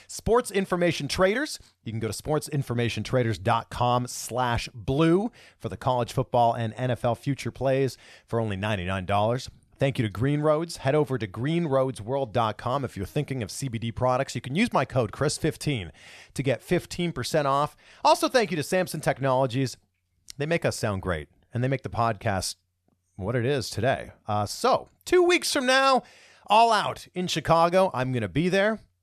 sports information traders you can go to sportsinformationtraders.com slash blue for the college football and nfl future plays for only $99 Thank you to Green Roads. Head over to greenroadsworld.com. If you're thinking of CBD products, you can use my code Chris15 to get 15% off. Also, thank you to Samson Technologies. They make us sound great and they make the podcast what it is today. Uh, so, two weeks from now, all out in Chicago, I'm going to be there.